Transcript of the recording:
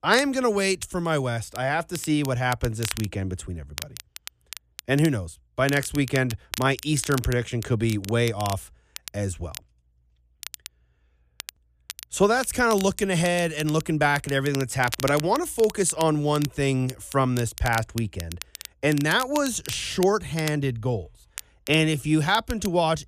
I am going to wait for my West. I have to see what happens this weekend between everybody. And who knows? By next weekend, my Eastern prediction could be way off as well. So that's kind of looking ahead and looking back at everything that's happened. But I want to focus on one thing from this past weekend, and that was shorthanded goals. And if you happen to watch